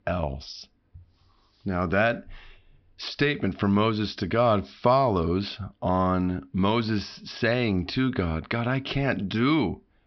else. Now, that statement from Moses to God follows on Moses saying to God, God, I can't do